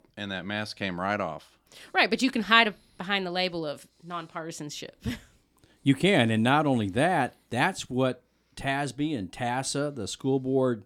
and that mask came right off. Right, but you can hide behind the label of nonpartisanship. you can, and not only that. That's what Tasby and Tassa, the school board